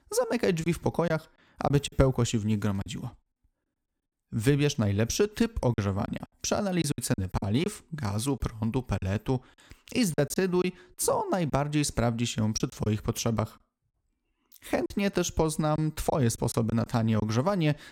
zamykaj drzwi w pokojach, aby ciepełko się w nich gromadziło. Wybierz najlepszy typ ogrzewania. Przeanalizuj ceny paliw, gazu, prądu, peletu i zdecyduj, co najbardziej sprawdzi się przy Twoich potrzebach. Chętnie też poznam Twoje sposoby na tanie ogrzewanie.